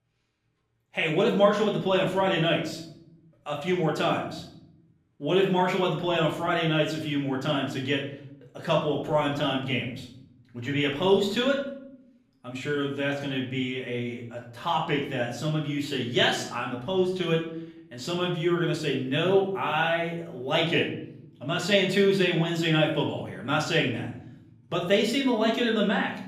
hey, what if Marshall had to play on Friday nights a few more times? What if Marshall had to play on Friday nights a few more times to get a couple of primetime games? Would you be opposed to it? I'm sure that's going to be a, a topic that some of you say, yes, I'm opposed to it. And some of you are going to say, no, I like it. I'm not saying Tuesday and Wednesday night football here. I'm not saying that. But they seem to like it in the MAC.